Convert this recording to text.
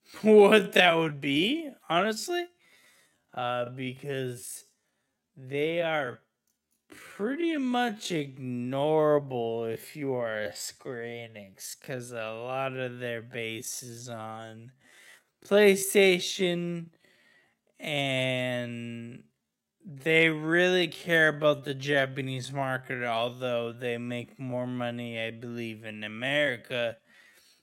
what that would be, honestly, uh, because they are pretty much ignorable if you are a Square Enix, because a lot of their base is on PlayStation and they really care about the Japanese market, although they make more money, I believe, in America.